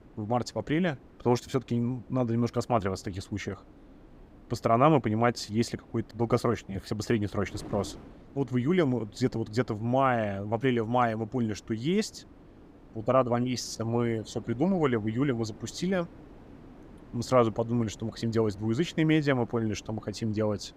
в марте, в апреле, потому что все-таки надо немножко осматриваться в таких случаях по сторонам и понимать, есть ли какой-то долгосрочный, хотя бы среднесрочный спрос. Вот в июле мы где-то вот где-то в мае, в апреле в мае мы поняли, что есть полтора-два месяца мы все придумывали. В июле мы запустили, мы сразу подумали, что мы хотим делать двуязычные медиа. Мы поняли, что мы хотим